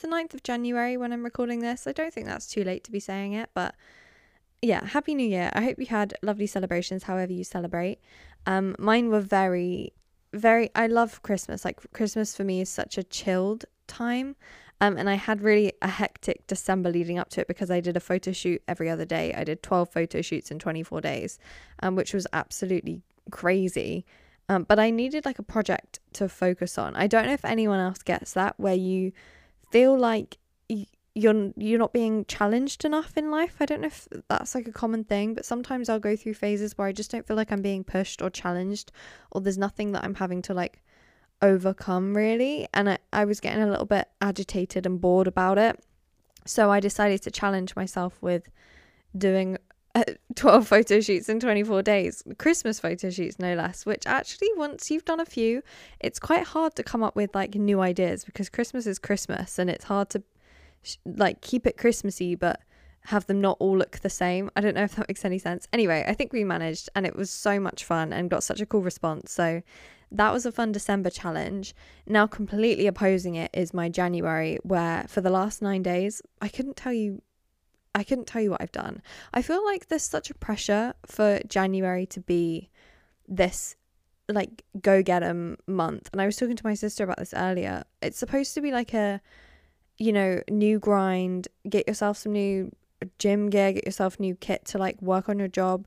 9th of January when I'm recording this. I don't think that's too late to be saying it, but, yeah, happy New Year. I hope you had lovely celebrations, however you celebrate. Um, mine were very, very I love Christmas. Like Christmas for me is such a chilled time. Um, and I had really a hectic December leading up to it because I did a photo shoot every other day. I did twelve photo shoots in twenty four days, um which was absolutely crazy. Um, but I needed like a project to focus on. I don't know if anyone else gets that, where you feel like y- you're you're not being challenged enough in life. I don't know if that's like a common thing, but sometimes I'll go through phases where I just don't feel like I'm being pushed or challenged, or there's nothing that I'm having to like overcome really. And I, I was getting a little bit agitated and bored about it, so I decided to challenge myself with doing. 12 photo shoots in 24 days. Christmas photo shoots no less, which actually once you've done a few, it's quite hard to come up with like new ideas because Christmas is Christmas and it's hard to like keep it christmasy but have them not all look the same. I don't know if that makes any sense. Anyway, I think we managed and it was so much fun and got such a cool response. So that was a fun December challenge. Now completely opposing it is my January where for the last 9 days, I couldn't tell you I couldn't tell you what I've done. I feel like there's such a pressure for January to be this like go get 'em month. And I was talking to my sister about this earlier. It's supposed to be like a, you know, new grind. Get yourself some new gym gear. Get yourself new kit to like work on your job.